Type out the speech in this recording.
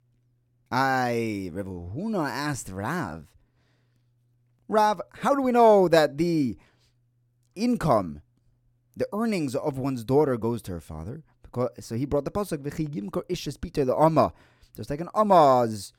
I, Huna, asked Rav, Rav, how do we know that the income, the earnings of one's daughter, goes to her father? Because, so he brought the post, like, Vichy Gimkor Ishish Peter, the Amma, just like an Amaz,